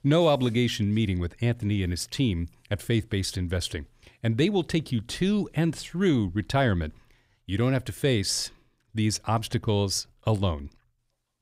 no obligation meeting with Anthony and his team at Faith Based Investing, and they will take you to and through retirement. You don't have to face these obstacles alone.